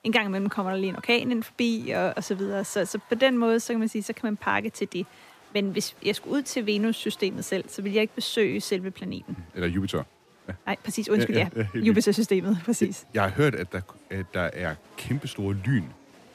en gang imellem kommer der lige en orkan forbi og, og så videre. Så, så på den måde, så kan man sige, så kan man pakke til det. Men hvis jeg skulle ud til Venus-systemet selv, så vil jeg ikke besøge selve planeten. Eller Jupiter. Ja. Nej, præcis. Undskyld, ja. ja, ja, ja. Jupiter-systemet, præcis. Jeg har hørt, at der, at der er kæmpe store lyn